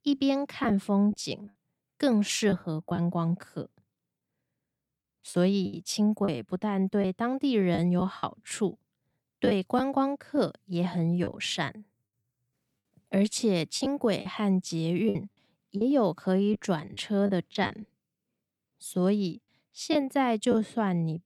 一边看风景。更适合观光客，所以轻轨不但对当地人有好处，对观光客也很友善。而且轻轨和捷运也有可以转车的站，所以现在就算你